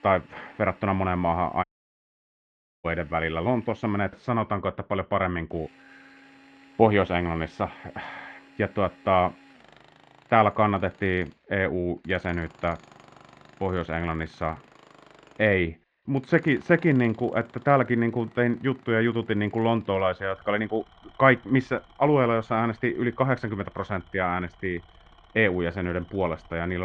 tai verrattuna moneen maahan ainakin alueiden välillä. Lontoossa menee, sanotaanko, että paljon paremmin kuin Pohjois-Englannissa. Ja tuotta, täällä kannatettiin EU-jäsenyyttä Pohjois-Englannissa. Ei mut sekin, sekin niinku, että täälläkin niin tein juttuja jututin niinku lontoolaisia, jotka oli niinku kaik- missä alueella, jossa äänesti yli 80 prosenttia äänesti EU-jäsenyyden puolesta, ja